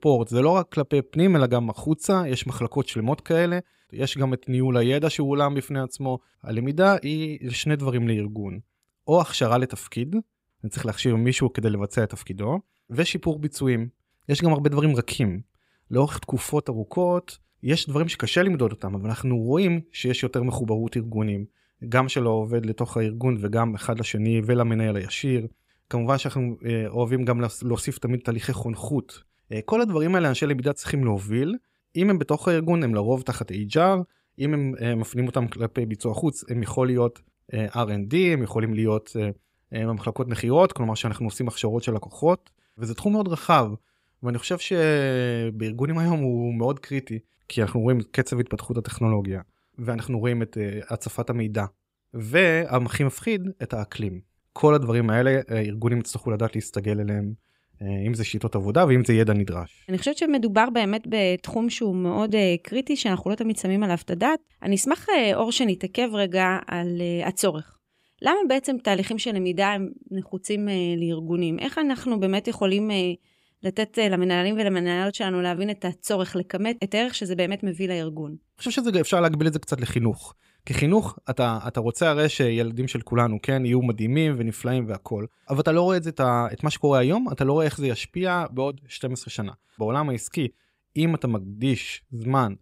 זה לא רק כלפי פנים אלא גם החוצה, יש מחלקות שלמות כאלה, יש גם את ניהול הידע שהוא אולם בפני עצמו. הלמידה היא, שני דברים לארגון, או הכשרה לתפקיד, אני צריך להכשיר מישהו כדי לבצע את תפקידו, ושיפור ביצועים, יש גם הרבה דברים רכים. לאורך תקופות ארוכות, יש דברים שקשה למדוד אותם, אבל אנחנו רואים שיש יותר מחוברות ארגונים, גם של העובד לתוך הארגון וגם אחד לשני ולמנהל הישיר. כמובן שאנחנו uh, אוהבים גם להוסיף תמיד תהליכי חונכות. Uh, כל הדברים האלה אנשי למידה צריכים להוביל. אם הם בתוך הארגון הם לרוב תחת hr אם הם uh, מפנים אותם כלפי ביצוע חוץ הם יכולים להיות uh, R&D, הם יכולים להיות uh, במחלקות מכירות, כלומר שאנחנו עושים הכשרות של לקוחות, וזה תחום מאוד רחב. ואני חושב שבארגונים היום הוא מאוד קריטי, כי אנחנו רואים קצב התפתחות הטכנולוגיה, ואנחנו רואים את uh, הצפת המידע, והמחי מפחיד, את האקלים. כל הדברים האלה, ארגונים יצטרכו לדעת להסתגל אליהם, אם זה שיטות עבודה ואם זה ידע נדרש. אני חושבת שמדובר באמת בתחום שהוא מאוד קריטי, שאנחנו לא תמיד סמים עליו את הדעת. אני אשמח, אור, שנתעכב רגע על הצורך. למה בעצם תהליכים של למידה הם נחוצים לארגונים? איך אנחנו באמת יכולים לתת למנהלים ולמנהלות שלנו להבין את הצורך, לכמת את הערך שזה באמת מביא לארגון? אני חושב שאפשר להגביל את זה קצת לחינוך. כחינוך אתה, אתה רוצה הרי שילדים של כולנו, כן, יהיו מדהימים ונפלאים והכול, אבל אתה לא רואה את זה, אתה, את מה שקורה היום, אתה לא רואה איך זה ישפיע בעוד 12 שנה. בעולם העסקי, אם אתה מקדיש זמן